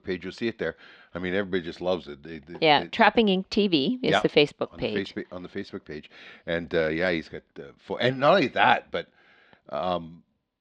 page, you'll see it there. I mean, everybody just loves it. They, they, yeah, they, Trapping Ink TV is yeah. the Facebook on page. The face, on the Facebook page, and uh, yeah, he's got uh, four. And not only that, but um,